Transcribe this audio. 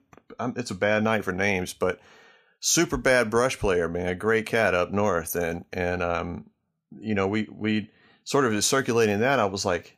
I'm it's a bad night for names, but super bad brush player, man. Great cat up north, and and um, you know we we sort of just circulating that. I was like,